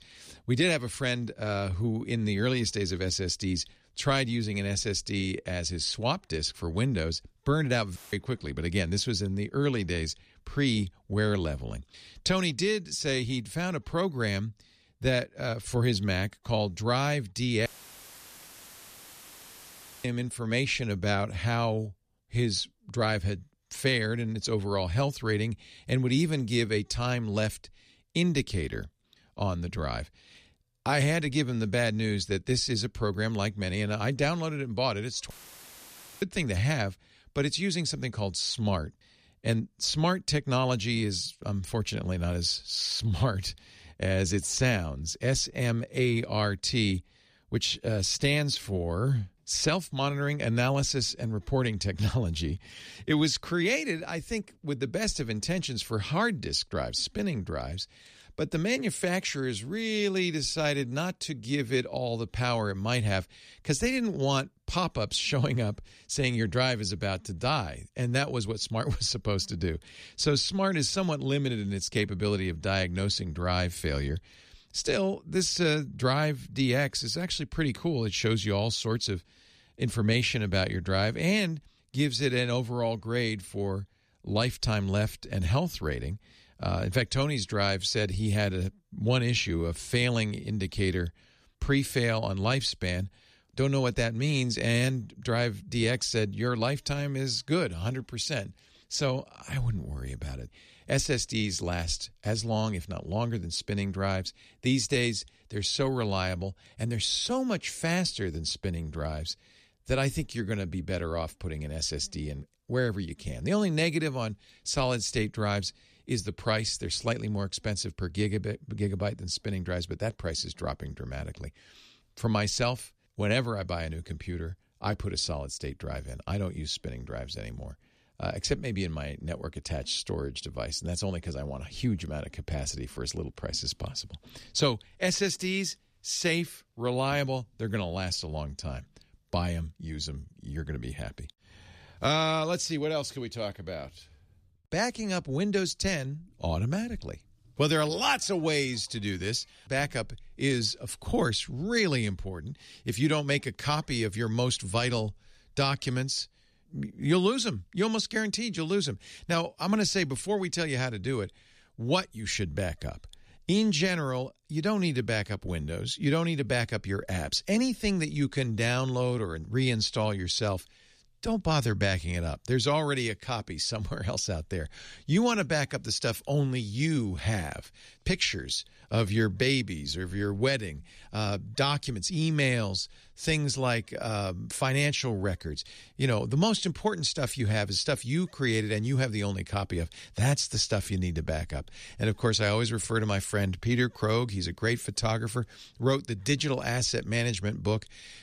We did have a friend uh, who, in the earliest days of SSDs, tried using an SSD as his swap disk for Windows, burned it out very quickly. But again, this was in the early days, pre-wear leveling. Tony did say he'd found a program that uh, for his Mac called Drive DX, him information about how his drive had. Fared in its overall health rating and would even give a time left indicator on the drive. I had to give him the bad news that this is a program like many, and I downloaded it and bought it. It's $20. good thing to have, but it's using something called SMART. And SMART technology is unfortunately not as smart as it sounds. S M A R T, which uh, stands for. Self monitoring analysis and reporting technology. It was created, I think, with the best of intentions for hard disk drives, spinning drives, but the manufacturers really decided not to give it all the power it might have because they didn't want pop ups showing up saying your drive is about to die. And that was what Smart was supposed to do. So Smart is somewhat limited in its capability of diagnosing drive failure. Still, this uh, Drive DX is actually pretty cool. It shows you all sorts of information about your drive and gives it an overall grade for lifetime left and health rating. Uh, in fact, Tony's drive said he had a, one issue a failing indicator pre fail on lifespan. Don't know what that means. And Drive DX said your lifetime is good 100%. So, I wouldn't worry about it. SSDs last as long if not longer than spinning drives. These days, they're so reliable and they're so much faster than spinning drives that I think you're going to be better off putting an SSD in wherever you can. The only negative on solid state drives is the price. They're slightly more expensive per gigabit gigabyte than spinning drives, but that price is dropping dramatically. For myself, whenever I buy a new computer, I put a solid state drive in. I don't use spinning drives anymore. Uh, except maybe in my network attached storage device. And that's only because I want a huge amount of capacity for as little price as possible. So SSDs, safe, reliable, they're going to last a long time. Buy them, use them, you're going to be happy. Uh, let's see, what else can we talk about? Backing up Windows 10 automatically. Well, there are lots of ways to do this. Backup is, of course, really important. If you don't make a copy of your most vital documents, You'll lose them. You almost guaranteed you'll lose them. Now, I'm going to say before we tell you how to do it, what you should back up. In general, you don't need to back up Windows. You don't need to back up your apps. Anything that you can download or reinstall yourself, don't bother backing it up. There's already a copy somewhere else out there. You want to back up the stuff only you have. Pictures of your babies or of your wedding, uh, documents, emails, things like um, financial records. You know, the most important stuff you have is stuff you created and you have the only copy of. That's the stuff you need to back up. And of course, I always refer to my friend Peter Krogh. He's a great photographer, wrote the digital asset management book.